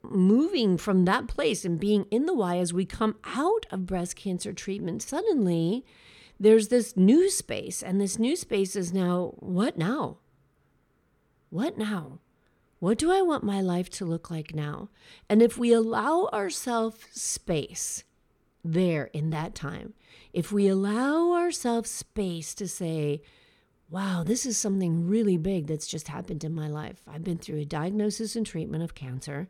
moving from that place and being in the why as we come out of breast cancer treatment, suddenly there's this new space. And this new space is now what now? What now? What do I want my life to look like now? And if we allow ourselves space, There in that time, if we allow ourselves space to say, Wow, this is something really big that's just happened in my life, I've been through a diagnosis and treatment of cancer,